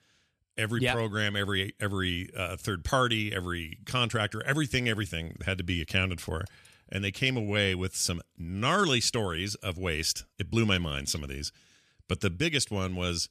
every yep. program every every uh, third party every contractor everything everything had to be accounted for and they came away with some gnarly stories of waste it blew my mind some of these but the biggest one was,